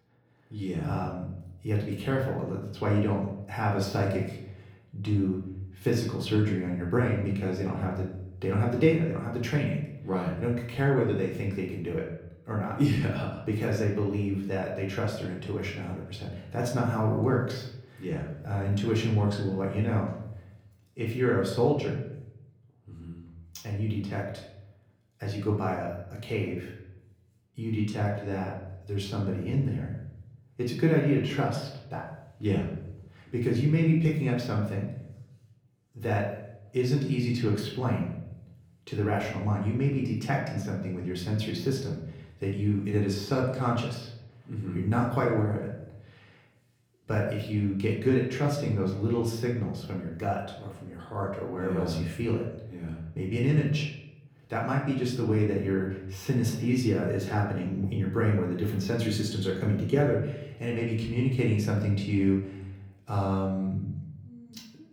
yeah, um, you have to be careful. That's why you don't have a psychic do physical surgery on your brain because they don't have the they don't have the data. They don't have the training. Right. They don't care whether they think they can do it or not. Yeah. Because they believe that they trust their intuition hundred percent. That's not how it works. Yeah. Uh, intuition works. We'll let you know. If you're a soldier mm-hmm. and you detect as you go by a, a cave, you detect that there's somebody in there, it's a good idea to trust that yeah, because you may be picking up something that isn't easy to explain to the rational mind. You may be detecting something with your sensory system that you that it is subconscious mm-hmm. you're not quite aware of it. But if you get good at trusting those little signals from your gut or from your heart or wherever yeah. else you feel it, yeah. maybe an image. That might be just the way that your synesthesia is happening in your brain where the different sensory systems are coming together and it may be communicating something to you um,